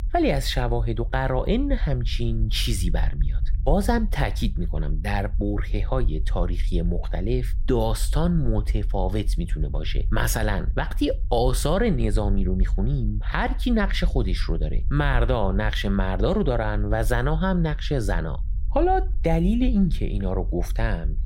ولی از شواهد و قرائن همچین چیزی برمیاد بازم تاکید میکنم در بره های تاریخی مختلف داستان متفاوت میتونه باشه مثلا وقتی آثار نظامی رو میخونیم هر کی نقش خودش رو داره مردا نقش مردا رو دارن و زنا هم نقش زنا حالا دلیل اینکه اینا رو گفتم